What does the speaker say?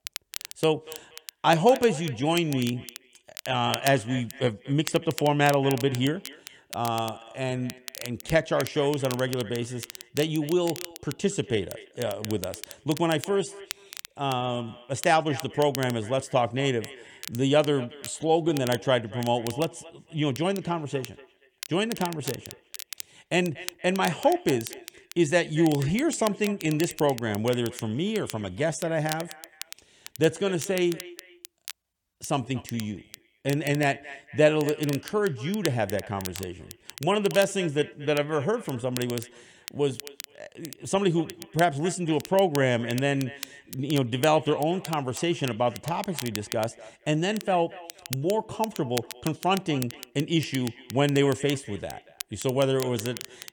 So. I hope as you join me, uh, as we have mixed up the format a little bit here, uh, and and catch our shows on a regular basis, that you will participate uh, with us. Look, when I first um, established the program as "Let's Talk Native," the other slogan that I tried to promote was "Let's you know join the conversation, join the conversation." And and my hope is is that you will hear something in this program, whether it's from me or from a guest that I have, that's going to say. Something to you, and and that that it'll, it'll encourage you to have that conversation. One of the best things that that I've ever heard from somebody was was somebody who perhaps listened to a program and then you know developed their own conversation about the topics we discussed, and then felt more comfortable confronting an issue when they were faced with that. So whether it was it,